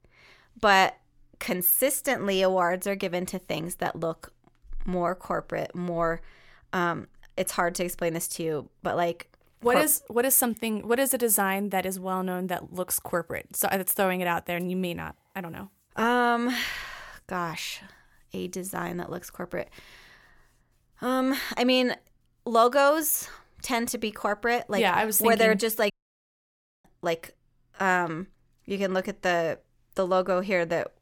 but consistently awards are given to things that look more corporate more um, it's hard to explain this to you but like corp- what is what is something what is a design that is well known that looks corporate so that's throwing it out there and you may not i don't know um gosh a design that looks corporate um i mean logos tend to be corporate like yeah, I was where they're just like like um you can look at the the logo here that